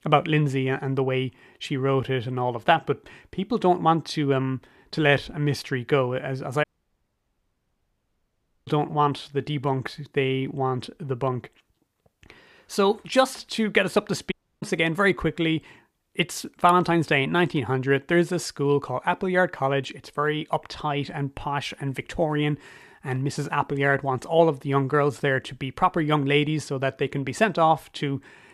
about Lindsay and the way she wrote it and all of that but people don't want to um to let a mystery go as, as I people don't want the debunked, they want the bunk so just to get us up to speed once again very quickly it's Valentine's Day in 1900 there's a school called Appleyard College it's very uptight and posh and Victorian and Mrs Appleyard wants all of the young girls there to be proper young ladies so that they can be sent off to